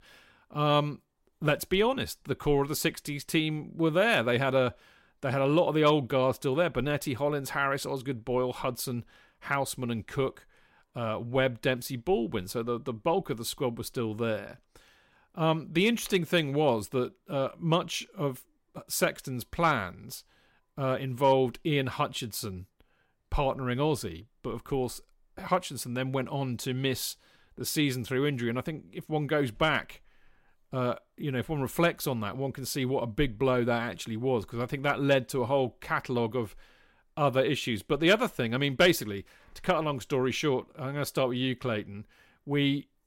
Um, let's be honest, the core of the '60s team were there. They had a they had a lot of the old guards still there: Bonetti, Hollins, Harris, Osgood, Boyle, Hudson, Houseman and Cook, uh, Webb, Dempsey, Baldwin. So the the bulk of the squad was still there. Um, the interesting thing was that uh, much of Sexton's plans uh, involved Ian Hutchinson partnering Aussie. But of course, Hutchinson then went on to miss the season through injury. And I think if one goes back, uh, you know, if one reflects on that, one can see what a big blow that actually was. Because I think that led to a whole catalogue of other issues. But the other thing, I mean, basically, to cut a long story short, I'm going to start with you, Clayton. We.